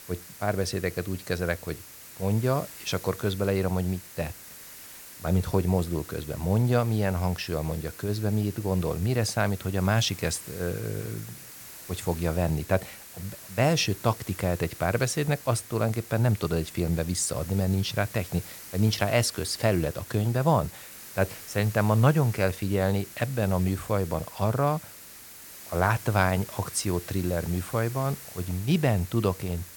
hogy párbeszédeket úgy kezelek, hogy mondja, és akkor közbe leírom, hogy mit tett. Mármint hogy mozdul közben, mondja, milyen hangsúlyal mondja közben, itt gondol, mire számít, hogy a másik ezt ö, hogy fogja venni. Tehát a belső taktikát egy párbeszédnek azt tulajdonképpen nem tudod egy filmbe visszaadni, mert nincs rá techni, vagy nincs rá eszköz, felület, a könyve van. Tehát szerintem ma nagyon kell figyelni ebben a műfajban arra, a látvány, akció, thriller műfajban, hogy miben tudok én